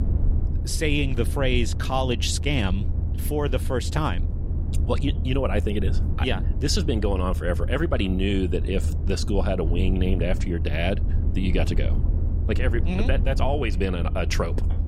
saying the phrase college scam for the first time well you you know what I think it is yeah I, this has been going on forever everybody knew that if the school had a wing named after your dad that you got to go like every mm-hmm. that, that's always been an, a trope.